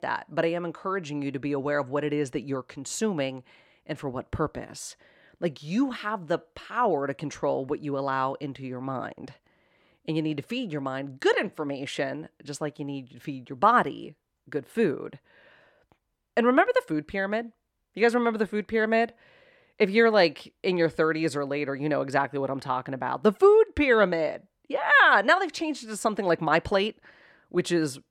that. But I am encouraging you to be aware of what it is that you're consuming and for what purpose. Like you have the power to control what you allow into your mind. And you need to feed your mind good information, just like you need to feed your body good food. And remember the food pyramid? You guys remember the food pyramid? If you're like in your 30s or later, you know exactly what I'm talking about. The food pyramid! Yeah! Now they've changed it to something like my plate, which is